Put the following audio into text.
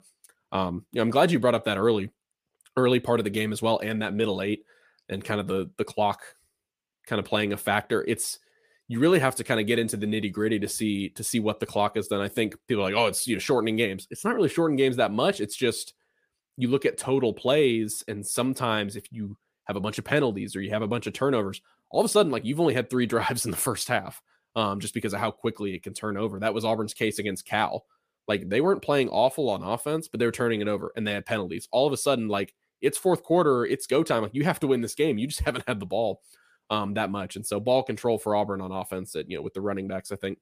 I'm glad you brought up that early early part of the game as well and that middle eight and kind of the the clock kind of playing a factor it's you really have to kind of get into the nitty-gritty to see to see what the clock is. Then I think people are like, oh, it's you know, shortening games. It's not really shortening games that much. It's just you look at total plays, and sometimes if you have a bunch of penalties or you have a bunch of turnovers, all of a sudden, like you've only had three drives in the first half, um, just because of how quickly it can turn over. That was Auburn's case against Cal. Like they weren't playing awful on offense, but they were turning it over and they had penalties. All of a sudden, like it's fourth quarter, it's go time. Like, you have to win this game. You just haven't had the ball. Um, that much. And so ball control for Auburn on offense that, you know, with the running backs, I think,